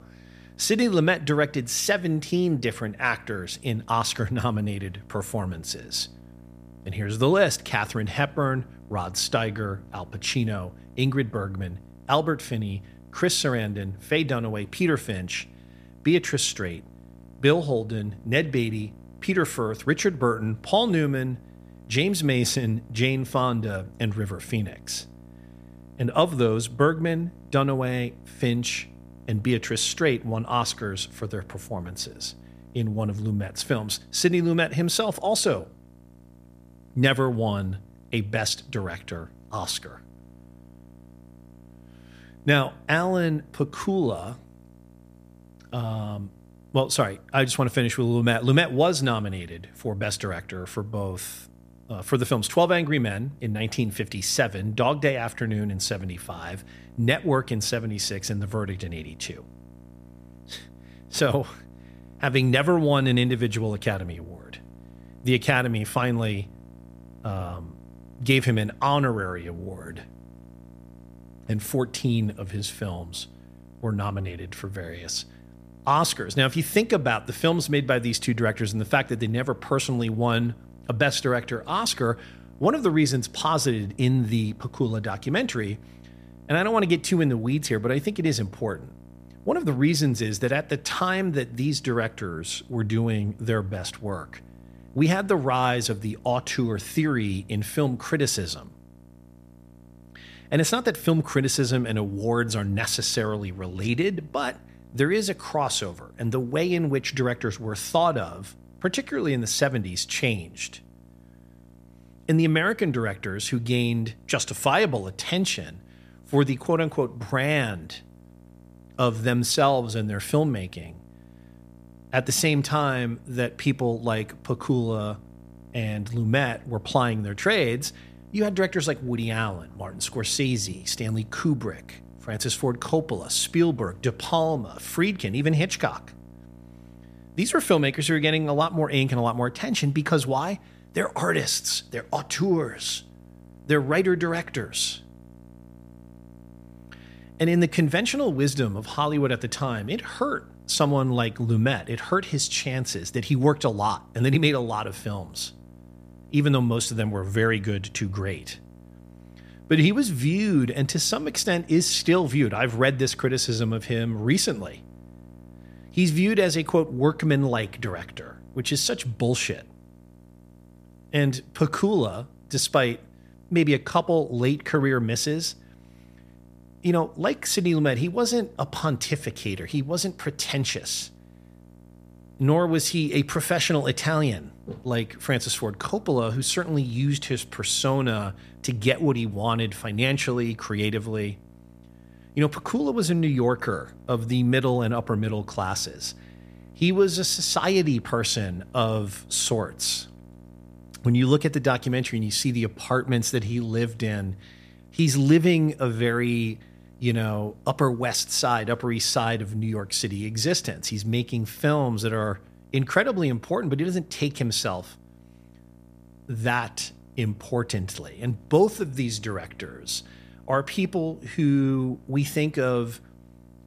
Sidney Lumet directed 17 different actors in Oscar-nominated performances. And here's the list. Katherine Hepburn, Rod Steiger, Al Pacino, Ingrid Bergman, Albert Finney, Chris Sarandon, Faye Dunaway, Peter Finch, Beatrice Strait, Bill Holden, Ned Beatty, Peter Firth, Richard Burton, Paul Newman, James Mason, Jane Fonda, and River Phoenix. And of those, Bergman, Dunaway, Finch, and Beatrice Strait won Oscars for their performances in one of Lumet's films. Sidney Lumet himself also never won a Best Director Oscar. Now, Alan Pakula. Um well sorry i just want to finish with lumet lumet was nominated for best director for both uh, for the film's 12 angry men in 1957 dog day afternoon in 75 network in 76 and the verdict in 82 so having never won an individual academy award the academy finally um, gave him an honorary award and 14 of his films were nominated for various Oscars. Now if you think about the films made by these two directors and the fact that they never personally won a best director Oscar, one of the reasons posited in the Pakula documentary, and I don't want to get too in the weeds here, but I think it is important. One of the reasons is that at the time that these directors were doing their best work, we had the rise of the auteur theory in film criticism. And it's not that film criticism and awards are necessarily related, but there is a crossover, and the way in which directors were thought of, particularly in the 70s, changed. And the American directors who gained justifiable attention for the quote unquote brand of themselves and their filmmaking, at the same time that people like Pakula and Lumet were plying their trades, you had directors like Woody Allen, Martin Scorsese, Stanley Kubrick. Francis Ford Coppola, Spielberg, De Palma, Friedkin, even Hitchcock. These were filmmakers who were getting a lot more ink and a lot more attention because why? They're artists, they're auteurs, they're writer directors. And in the conventional wisdom of Hollywood at the time, it hurt someone like Lumet. It hurt his chances that he worked a lot and that he made a lot of films, even though most of them were very good to great. But he was viewed, and to some extent, is still viewed. I've read this criticism of him recently. He's viewed as a quote workmanlike director, which is such bullshit. And Pacula, despite maybe a couple late career misses, you know, like Sidney Lumet, he wasn't a pontificator. He wasn't pretentious, nor was he a professional Italian like Francis Ford Coppola, who certainly used his persona. To get what he wanted financially, creatively. You know, Pakula was a New Yorker of the middle and upper middle classes. He was a society person of sorts. When you look at the documentary and you see the apartments that he lived in, he's living a very, you know, upper west side, upper east side of New York City existence. He's making films that are incredibly important, but he doesn't take himself that importantly and both of these directors are people who we think of